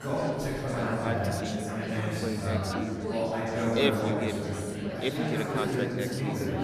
I am hyped to see you play next season. If you get it. if you get a contract next season,